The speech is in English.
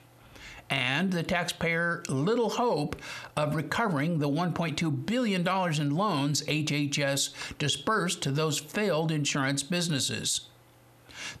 and the taxpayer little hope of recovering the $1.2 billion in loans HHS dispersed to those failed insurance businesses.